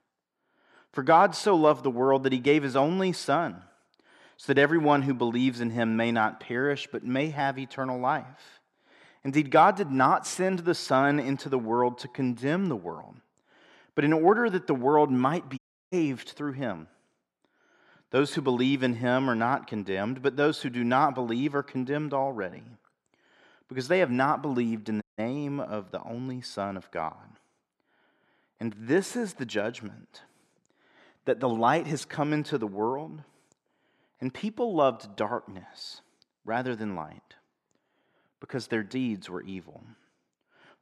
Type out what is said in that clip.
For God so loved the world that he gave his only son. So that everyone who believes in him may not perish, but may have eternal life. Indeed, God did not send the Son into the world to condemn the world, but in order that the world might be saved through him. Those who believe in him are not condemned, but those who do not believe are condemned already, because they have not believed in the name of the only Son of God. And this is the judgment that the light has come into the world. And people loved darkness rather than light because their deeds were evil.